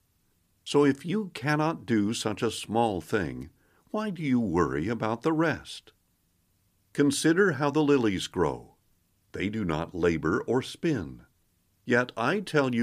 So if you cannot do such a small thing, why do you worry about the rest? Consider how the lilies grow; they do not labor or spin; yet I tell